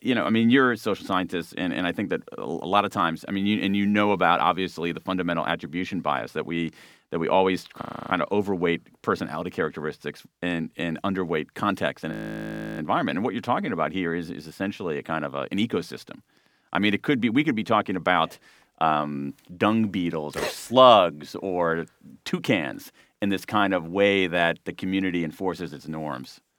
you know i mean you 're a social scientist, and, and I think that a lot of times i mean you, and you know about obviously the fundamental attribution bias that we that we always kind of overweight personality characteristics and, and underweight context and environment. And what you're talking about here is, is essentially a kind of a, an ecosystem. I mean, it could be, we could be talking about um, dung beetles or slugs or toucans in this kind of way that the community enforces its norms.